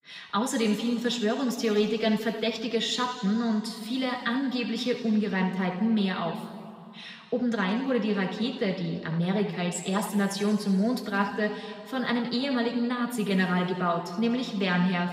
Außerdem fielen Verschwörungstheoretikern verdächtige Schatten und viele angebliche Ungereimtheiten mehr auf. Obendrein wurde die Rakete, die Amerika als erste Nation zum Mond brachte, von einem ehemaligen Nazi-General gebaut, nämlich Wernher